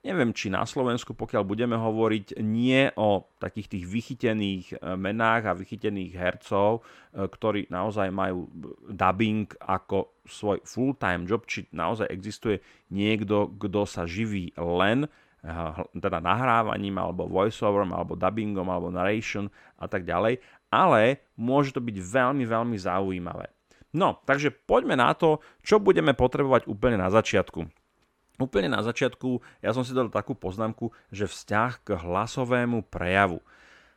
neviem či na Slovensku, pokiaľ budeme hovoriť nie o takých tých vychytených menách a vychytených hercov, ktorí naozaj majú dubbing ako svoj full-time job, či naozaj existuje niekto, kto sa živí len teda nahrávaním, alebo voiceoverom, alebo dubbingom, alebo narration a tak ďalej, ale môže to byť veľmi, veľmi zaujímavé. No, takže poďme na to, čo budeme potrebovať úplne na začiatku. Úplne na začiatku ja som si dal takú poznámku, že vzťah k hlasovému prejavu.